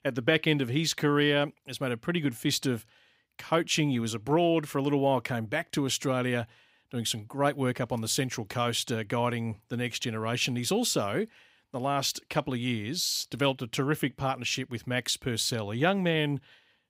at the back end of his career has made a pretty good fist of coaching. He was abroad for a little while, came back to Australia, doing some great work up on the Central Coast, uh, guiding the next generation. He's also, the last couple of years, developed a terrific partnership with Max Purcell, a young man